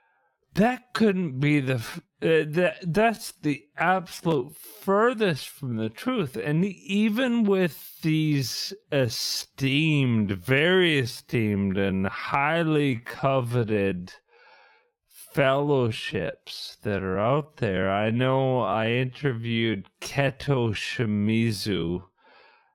that couldn't be the, that's the absolute furthest from the truth. And even with these esteemed, very esteemed and highly coveted fellowships that are out there. I know I interviewed Keto Shimizu,